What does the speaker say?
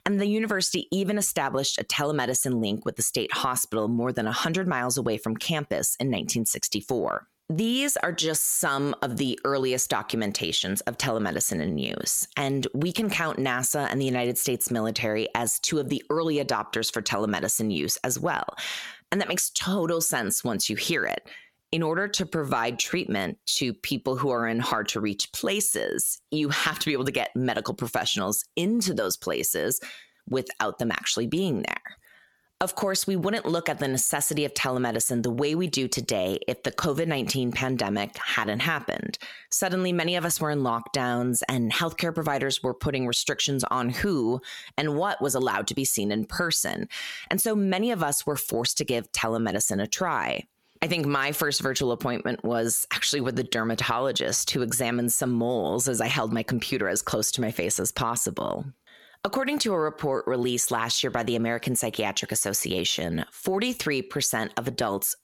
And the university even established a telemedicine link with the state hospital more than 100 miles away from campus in 1964. These are just some of the earliest documentations of telemedicine in use. And we can count NASA and the United States military as two of the early adopters for telemedicine use as well. And that makes total sense once you hear it. In order to provide treatment to people who are in hard to reach places, you have to be able to get medical professionals into those places without them actually being there. Of course, we wouldn't look at the necessity of telemedicine the way we do today if the COVID 19 pandemic hadn't happened. Suddenly, many of us were in lockdowns, and healthcare providers were putting restrictions on who and what was allowed to be seen in person. And so many of us were forced to give telemedicine a try. I think my first virtual appointment was actually with a dermatologist who examined some moles as I held my computer as close to my face as possible. According to a report released last year by the American Psychiatric Association, 43% of adults